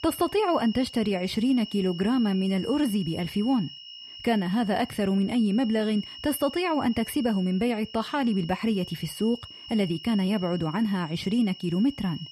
تستطيع أن تشتري عشرين كيلوغراما من الأرز بألف وون. كان هذا أكثر من أي مبلغ تستطيع أن تكسبه من بيع الطحالب البحرية في السوق الذي كان يبعد عنها عشرين كيلومتراً.